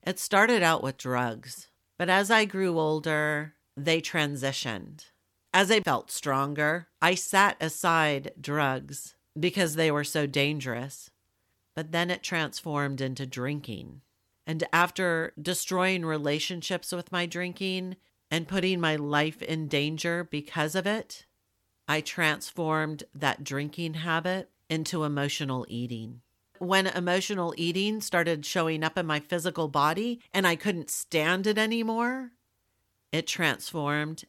It started out with drugs, but as I grew older, they transitioned. As I felt stronger, I sat aside drugs because they were so dangerous, but then it transformed into drinking. And after destroying relationships with my drinking and putting my life in danger because of it, I transformed that drinking habit into emotional eating. When emotional eating started showing up in my physical body and I couldn't stand it anymore, it transformed